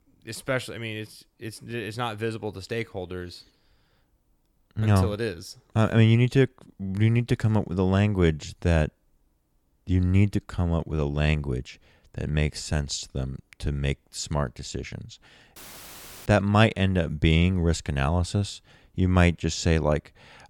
especially I mean it's it's it's not visible to stakeholders. No. Until it is. Uh, I mean you need to you need to come up with a language that you need to come up with a language that makes sense to them to make smart decisions. that might end up being risk analysis. You might just say like